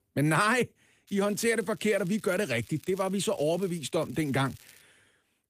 Men nej, I håndterer det forkert, og vi gør det rigtigt. Det var vi så overbevist om dengang,